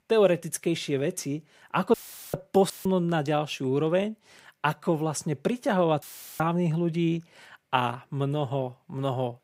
teoretickejšie veci, ako celé posunúť na ďalšiu úroveň ako vlastne priťahovať správnych ľudí a mnoho, mnoho